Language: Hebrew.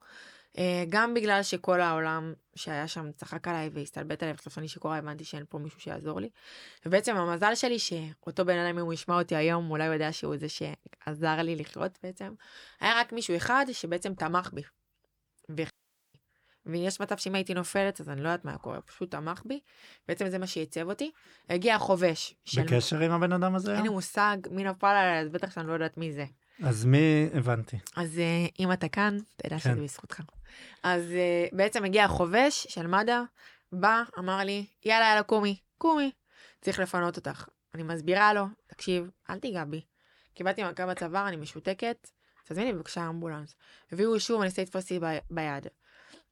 Uh, גם בגלל שכל העולם שהיה שם צחק עליי והסתלבט עליי, ולפשוט אני שיקרה הבנתי שאין פה מישהו שיעזור לי. ובעצם המזל שלי שאותו בן אדם, אם הוא ישמע אותי היום, אולי הוא יודע שהוא זה שעזר לי לחיות בעצם, היה רק מישהו אחד שבעצם תמך בי, והחזיק ויש מצב שאם הייתי נופלת, אז אני לא יודעת מה קורה, פשוט תמך בי. בעצם זה מה שייצב אותי. הגיע החובש. בקשר של... עם הבן אדם הזה? אין לי מושג, מן הפל עליי, אז בטח שאני לא יודעת מי זה. אז מי הבנתי? אז uh, אם אתה כאן, תדע כן. שזה בזכות אז בעצם הגיע החובש של מד"א, בא, אמר לי, יאללה, יאללה, קומי, קומי, צריך לפנות אותך. אני מסבירה לו, תקשיב, אל תיגע בי. קיבלתי מכה בצוואר, אני משותקת, תזמין לי בבקשה אמבולנס. הביאו שוב, אני רוצה לתפוס אותי ביד.